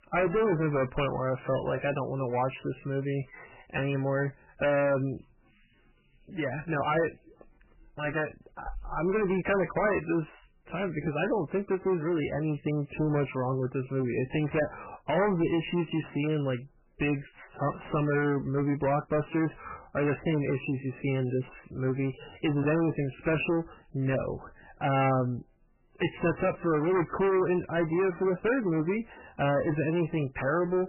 um i there was never a point where i felt like i don't want to watch this movie anymore um yeah no i like i i'm gonna be kind of quiet this time because i don't think that there's really anything too much wrong with this movie i think that all of the issues you see in like big su- summer movie blockbusters are the same issues you see in this movie is it anything special no um it sets up for a really cool idea for the third movie. Uh, is anything terrible?